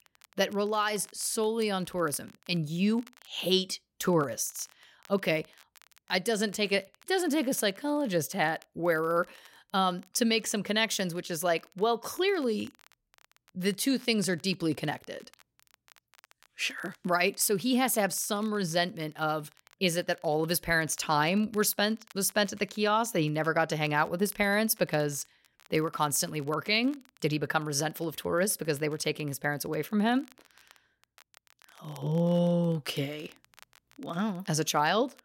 that relies solely on tourism and you hate tourists. okay? I doesn't take a, it doesn't take a psychologist hat wearer um, to make some connections, which is like, well, clearly, the two things are deeply connected. Sure, right. So he has to have some resentment of, is it that all of his parents' time were spent was spent at the kiosk that he never got to hang out with his parents because they were constantly working did he become resentful of tourists because they were taking his parents away from him okay wow as a child